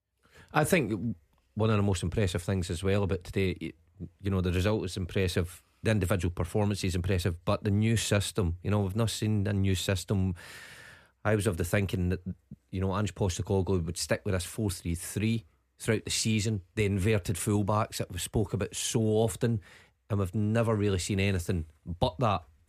I think one of the most impressive things as well about today, you know, the result is impressive, the individual performance is impressive, but the new system, you know, we've not seen a new system. I was of the thinking that, you know, Ange Postecoglou would stick with us four three three throughout the season, the inverted fullbacks that we spoke about so often. Have never really seen anything but that